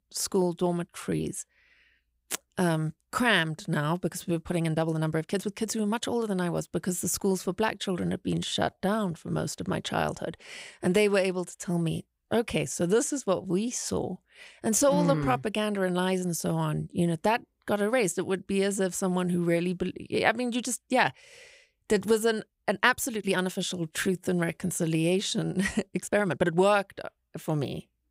school dormitories, um, crammed now because we were putting in double the number of kids with kids who were much older than I was because the schools for black children had been shut down for most of my childhood. And they were able to tell me. Okay, so this is what we saw. And so all mm. the propaganda and lies and so on, you know, that got erased. It would be as if someone who really believed, I mean, you just, yeah, that was an, an absolutely unofficial truth and reconciliation experiment, but it worked for me.